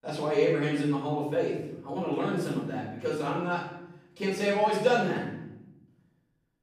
That's why Abraham's in the hall of faith. I want to learn some of that because I'm not, I can't say I've always done that.